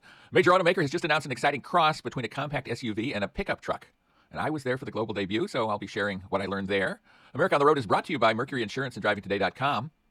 Major automaker has just announced an exciting cross between a compact SUV and a pickup truck. And I was there for the global debut, so I'll be sharing what I learned there. America on the Road is brought to you by Mercury Insurance and drivingtoday.com.